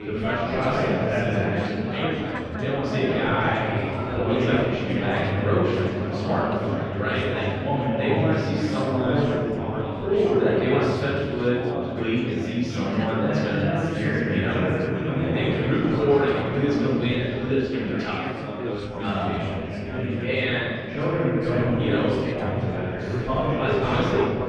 to professional wrestling and see their next door neighbor out there. They don't want to see a guy that looks like who should be bagging groceries at the Spartan final, right? Like, they want to see someone that they want to suspend their belief and see someone that's going to, you know, they can root for, they can believe it's going to win, they believe that it's going to be tough. Uh, and, you know, a lot, honestly,